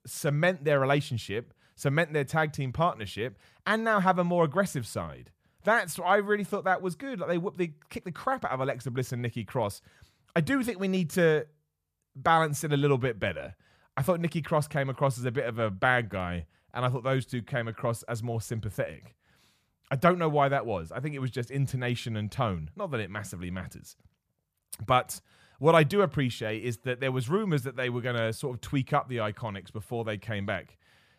cement their relationship cement their tag team partnership and now have a more aggressive side that's what i really thought that was good like they whoop, they kicked the crap out of alexa bliss and nikki cross i do think we need to balance it a little bit better i thought nikki cross came across as a bit of a bad guy and i thought those two came across as more sympathetic i don't know why that was i think it was just intonation and tone not that it massively matters but what i do appreciate is that there was rumours that they were going to sort of tweak up the iconics before they came back